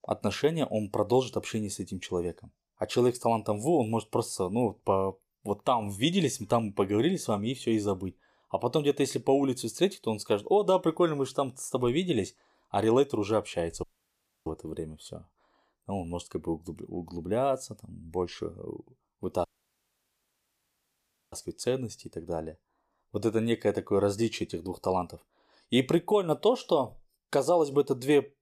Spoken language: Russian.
отношения, он продолжит общение с этим человеком. А человек с талантом ву, он может просто ну по, вот там виделись, там поговорили с вами и все, и забыть. А потом где-то если по улице встретит, то он скажет, о да, прикольно, мы же там с тобой виделись. А релейтер уже общается в это время, все. Ну, он может как бы углубляться, там больше вытаскивать ценности и так далее. Вот это некое такое различие этих двух талантов. И прикольно то, что, казалось бы, это две